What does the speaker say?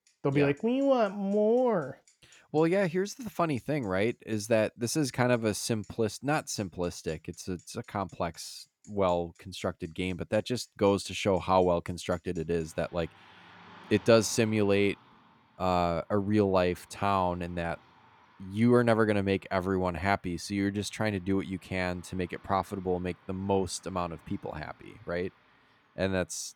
they'll be yeah. like, we want more well yeah here's the funny thing right is that this is kind of a simplest not simplistic it's a, it's a complex well-constructed game but that just goes to show how well-constructed it is that like it does simulate uh a real life town and that you are never going to make everyone happy so you're just trying to do what you can to make it profitable make the most amount of people happy right and that's